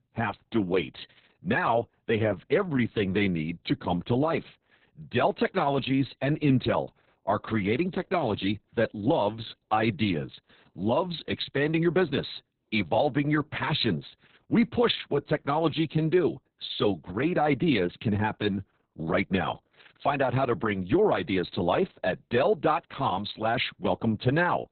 have to wait. Now they have everything they need to come to life. Dell Technologies and Intel are creating technology that loves ideas, loves expanding your business, evolving your passions. We push what technology can do so great ideas can happen. Right now, find out how to bring your ideas to life at Dell.com/slash welcome to now.